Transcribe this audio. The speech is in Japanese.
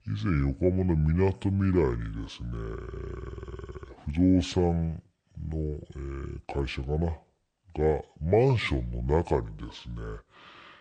以前横浜の港未来にですね、えー、不動産の会社かな、が、マンションの中にですね